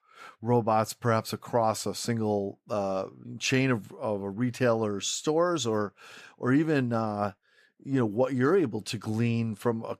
robots, perhaps across a single uh, chain of of a retailers, stores, or or even uh, you know what you're able to glean from